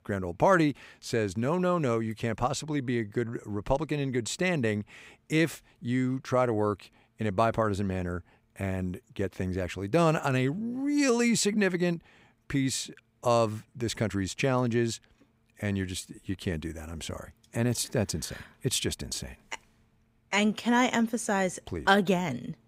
Grand Old Party says no no no you can't possibly be a good republican in good standing if you try to work in a bipartisan manner and get things actually done on a really significant piece of this country's challenges and you're just you can't do that i'm sorry and it's that's insane. It's just insane. And can I emphasize, Please. again,